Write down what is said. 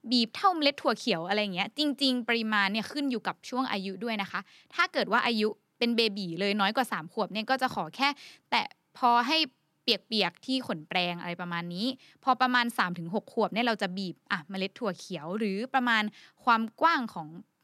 บีบเท่าเมล็ดถั่วเขียวอะไรเงี้ยจริงๆปริมาณเนี่ยขึ้นอยู่กับช่วงอายุด้วยนะคะถ้าเกิดว่าอายุเป็นเบบีเลยน้อยกว่า3ขวบเนี่ยก็จะขอแค่แต่พอให้เปียกๆที่ขนแปรงอะไรประมาณนี้พอประมาณ3-6ขวบเนี่ยเราจะบีบอเมล็ดถั่วเขียวหรือประมาณความกว้างของ